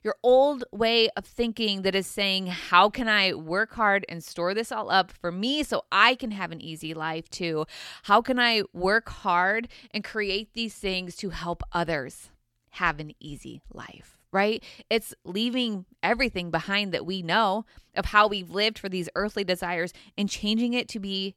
Your old way of thinking that is saying, How can I work hard and store this all up for me so I can have an easy life too? How can I work hard and create these things to help others have an easy life? Right? It's leaving everything behind that we know of how we've lived for these earthly desires and changing it to be